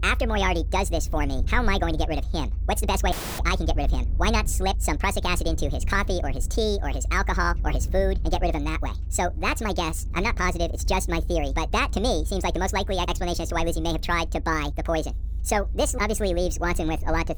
after Moriarty does this for me, how am I going to get rid of him? What's the best way I can get rid of him? Why not slip some prussic acid into his coffee or his tea or his alcohol or his food and get rid of him that way? So that's my guess. I'm not positive. It's just my theory. But that to me seems like the most likely ex- explanation as to why Lizzie may have tried to buy the poison. So this obviously leaves Watson with a lot to